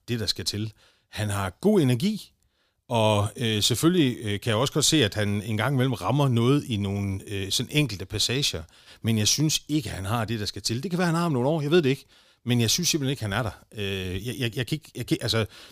det, der skal til. Han har god energi, og øh, selvfølgelig øh, kan jeg også godt se, at han en gang imellem rammer noget i nogle øh, sådan enkelte passager, men jeg synes ikke, at han har det, der skal til. Det kan være, han har om nogle år, jeg ved det ikke, men jeg synes simpelthen ikke, han er der. Øh, jeg, jeg, jeg, kan ikke, jeg, altså,